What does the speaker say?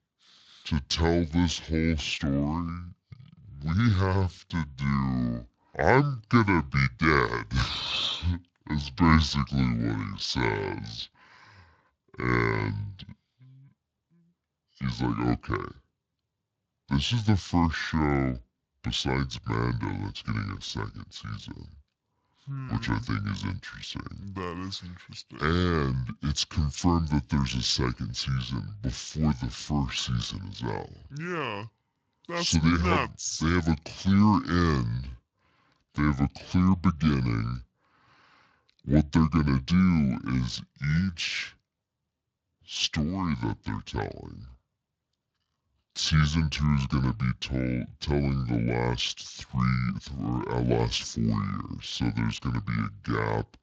to tell this whole story we have to do i'm gonna be dead is basically what he says and he's like okay this is the first show besides mando that's getting a second season hmm. which i think is interesting that is interesting and it's confirmed that there's a second season before the first season is out yeah that's so they nuts. have they have a clear end they have a clear beginning what they're going to do is each story that they're telling. Season two is going to be told telling the last three th- last four years. So there's going to be a gap